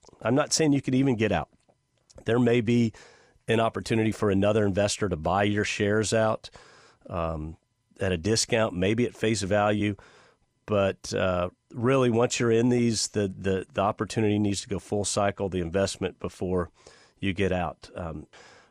I'm not saying you could even get out. There may be an opportunity for another investor to buy your shares out um, at a discount, maybe at face value. But uh, really, once you're in these, the, the the opportunity needs to go full cycle, the investment before you get out. Um,